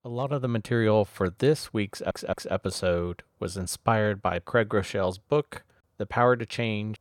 a lot of the material for this week's episode was inspired by craig rochelle's book the power to change